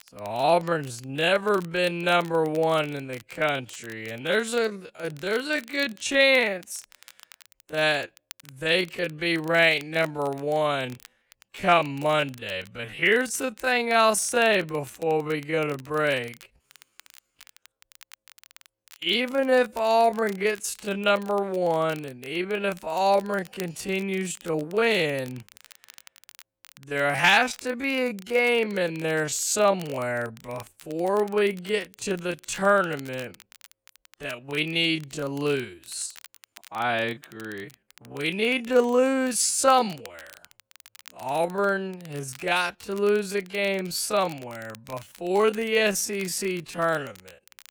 So Auburn's never been number one in the country. And there's a there's a good chance that they could be ranked number one come Monday. But here's the thing I'll say before we go to break. Even if Auburn gets to number one, and even if Auburn continues to win, there has to be a game in there somewhere before we get to the tournament that we need to lose. I agree. We need to lose somewhere auburn has got to lose a game somewhere before the sec tournament